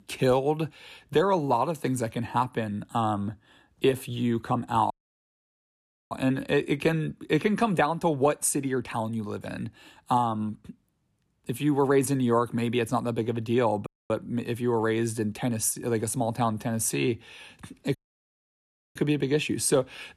killed there are a lot of things that can happen um, if you come out and it, it can it can come down to what city or town you live in um, if you were raised in new york maybe it's not that big of a deal but if you were raised in tennessee like a small town in tennessee it could be a big issue so